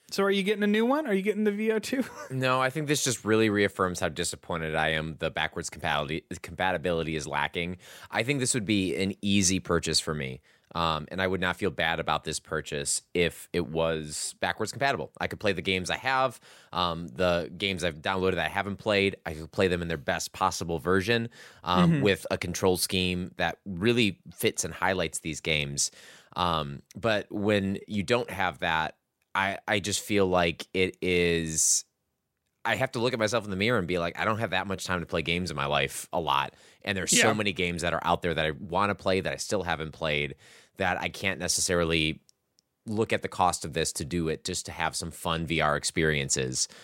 So, are you getting a new one? Are you getting the VO two? no, I think this just really reaffirms how disappointed I am. The backwards compatibility compatibility is lacking. I think this would be an easy purchase for me. Um, and i would not feel bad about this purchase if it was backwards compatible. i could play the games i have, um, the games i've downloaded that i haven't played. i could play them in their best possible version um, mm-hmm. with a control scheme that really fits and highlights these games. Um, but when you don't have that, I, I just feel like it is. i have to look at myself in the mirror and be like, i don't have that much time to play games in my life a lot. and there's yeah. so many games that are out there that i want to play that i still haven't played. That I can't necessarily look at the cost of this to do it just to have some fun VR experiences,